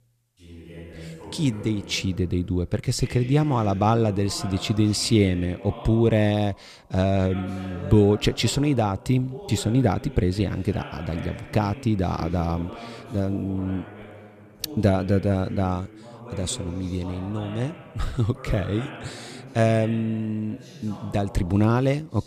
Chi decide dei due? Perché, se crediamo alla balla del si decide insieme, oppure ehm, boh, cioè, ci sono i dati, ci sono i dati presi anche da, ah, dagli avvocati, da da da da, da da da da. Adesso non mi viene il nome, ok. Um, dal tribunale,